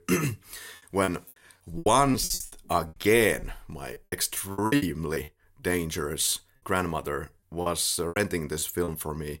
when once again my extremely dangerous grandmother was renting this film for me